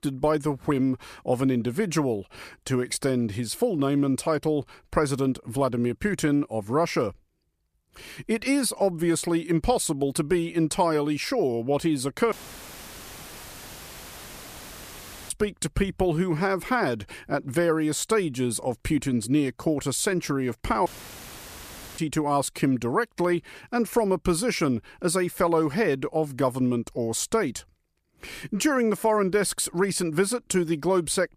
by the whim of an individual, to extend his full name and title, President Vladimir Putin of Russia. It is obviously impossible to be entirely sure what is occurring speak to people who have had at various stages of Putin's near quarter century of power opportunity to ask him directly and from a position as a fellow head of government or state. During the Foreign Desk's recent visit to the GlobeSec